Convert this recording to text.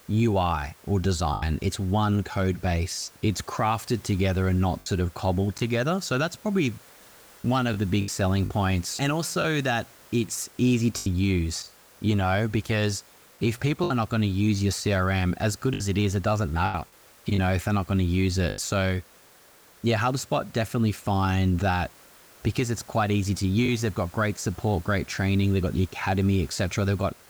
ui or design it's one code base it's crafted together and not sort of cobbled together so that's probably one of the big selling points and also that it's easy to use you know because if people are not going to use your crm as good as it is it doesn't matter you know if they're not going to use it so yeah hubspot definitely find that because it's quite easy to use they've got great support great training they've got the academy etc they've got